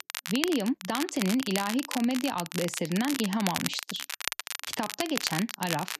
William, Dante'nin İlahi Komedi adlı eserinden ilham almıştır. Kitapta geçen Araf,